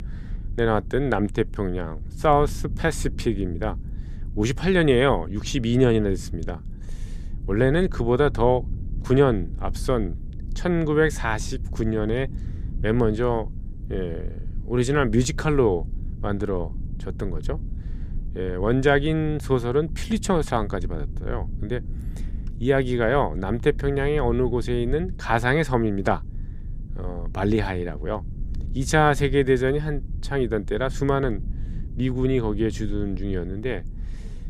나왔던 남태평양 사우스패스픽입니다. 58년이에요. 62년이 나 됐습니다. 원래는 그보다 더 9년 앞선 1949년에 맨 먼저 예, 오리지널 뮤지컬로 만들어졌던 거죠. 예, 원작인 소설은 필리처 소환까지 받았어요. 근데 이야기가요. 남태평양의 어느 곳에 있는 가상의 섬입니다. 어, 발리하이라고요. 2차 세계대전이 한창이던 때라 수많은 미군이 거기에 주둔 중이었는데